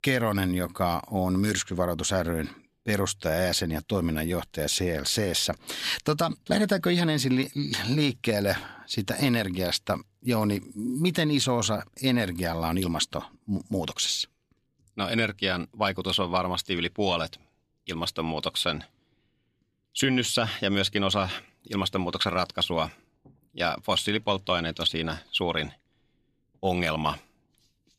Keronen, joka on myrskyvaroitus perustaja, ääsen ja toiminnanjohtaja CLC. Tota, lähdetäänkö ihan ensin liikkeelle siitä energiasta? Joo, niin miten iso osa energialla on ilmastonmuutoksessa? No energian vaikutus on varmasti yli puolet ilmastonmuutoksen synnyssä ja myöskin osa ilmastonmuutoksen ratkaisua. Ja fossiilipolttoaineet on siinä suurin ongelma.